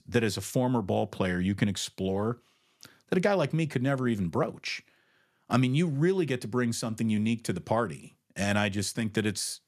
that as a former ball player you can explore that a guy like me could never even broach. I mean, you really get to bring something unique to the party. And I just think that it's